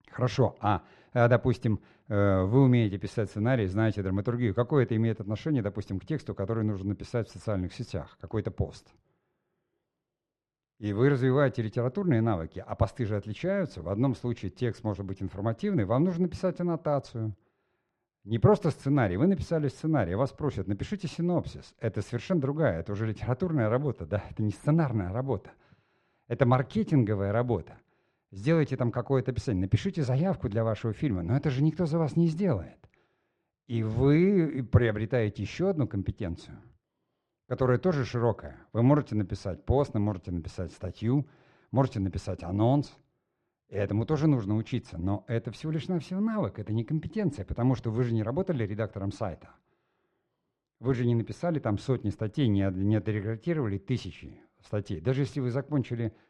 Хорошо, а, допустим, вы умеете писать сценарий, знаете драматургию. Какое это имеет отношение, допустим, к тексту, который нужно написать в социальных сетях? Какой-то пост. И вы развиваете литературные навыки, а посты же отличаются. В одном случае текст может быть информативный, вам нужно написать аннотацию. Не просто сценарий. Вы написали сценарий, вас просят, напишите синопсис. Это совершенно другая, это уже литературная работа, да? Это не сценарная работа. Это маркетинговая работа. Сделайте там какое-то описание. Напишите заявку для вашего фильма. Но это же никто за вас не сделает. И вы приобретаете еще одну компетенцию, которая тоже широкая. Вы можете написать пост, вы можете написать статью, можете написать анонс. И этому тоже нужно учиться. Но это всего лишь навык, это не компетенция, потому что вы же не работали редактором сайта. Вы же не написали там сотни статей, не, не отрегистрировали тысячи. Кстати, даже если вы закончили